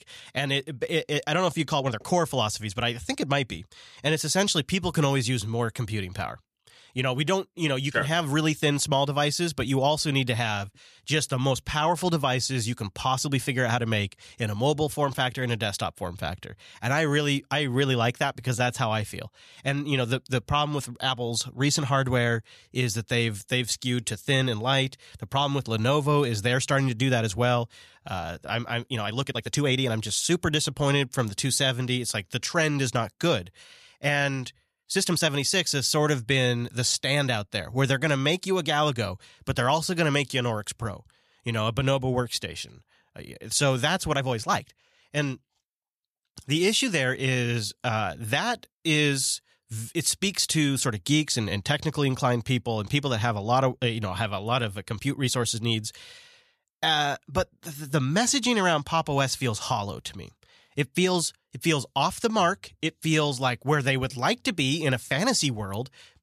and it, it, it, I don't know if you call it one of their core philosophies, but I think it might be, and it's essentially people can always use more computing power. You know, we don't, you know, you sure. can have really thin, small devices, but you also need to have just the most powerful devices you can possibly figure out how to make in a mobile form factor and a desktop form factor. And I really, I really like that because that's how I feel. And, you know, the, the problem with Apple's recent hardware is that they've, they've skewed to thin and light. The problem with Lenovo is they're starting to do that as well. Uh, I'm, I'm, you know, I look at like the 280 and I'm just super disappointed from the 270. It's like the trend is not good. And, System76 has sort of been the standout there where they're going to make you a Galago, but they're also going to make you an Oryx Pro, you know, a Bonobo workstation. So that's what I've always liked. And the issue there is uh, that is it speaks to sort of geeks and, and technically inclined people and people that have a lot of, you know, have a lot of uh, compute resources needs. Uh, but the, the messaging around Pop OS feels hollow to me it feels it feels off the mark it feels like where they would like to be in a fantasy world